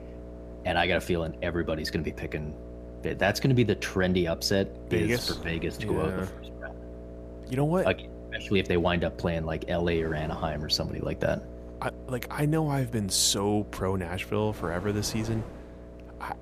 and i got a feeling everybody's going to be picking that's going to be the trendy upset vegas? Is for vegas to yeah. go out in the first round you know what like, especially if they wind up playing like la or anaheim or somebody like that I, like I know I've been so pro Nashville forever this season. I,